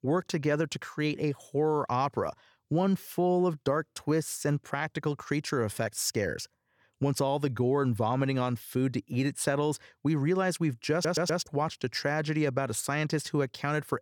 work together to create a horror opera. One full of dark twists and practical creature effects scares. Once all the gore and vomiting on food to eat it settles, we realize we've just watched a tragedy about a scientist who accounted for